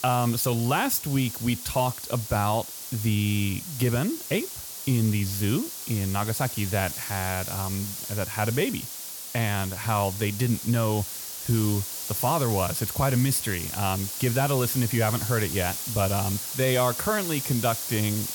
Um, so last week we talked about the Gibbon ape in the zoo in Nagasaki that had um, that had a baby, and how they didn't know who the father was. It's quite a mystery. Um, give that a listen if you haven't heard it yet. But um, they are currently conducting